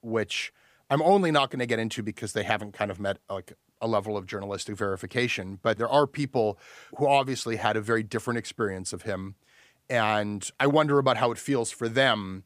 which I'm only not going to get into because they haven't kind of met like a level of journalistic verification but there are people who obviously had a very different experience of him and I wonder about how it feels for them